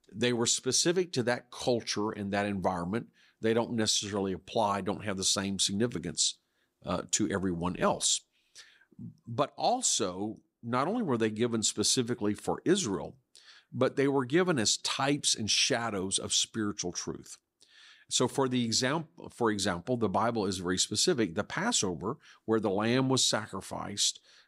They were specific to that culture and that environment. They don't necessarily apply. Don't have the same significance uh, to everyone else. But also, not only were they given specifically for Israel but they were given as types and shadows of spiritual truth. So for the example for example the bible is very specific the passover where the lamb was sacrificed